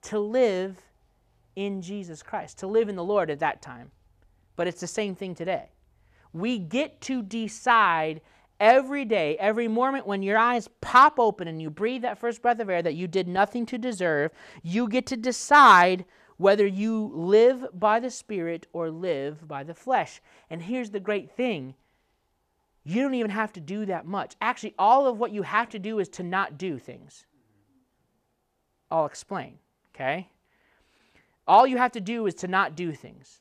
to live in Jesus Christ, to live in the Lord at that time. But it's the same thing today. We get to decide every day, every moment when your eyes pop open and you breathe that first breath of air that you did nothing to deserve, you get to decide whether you live by the Spirit or live by the flesh. And here's the great thing. You don't even have to do that much. Actually, all of what you have to do is to not do things. I'll explain, okay? All you have to do is to not do things.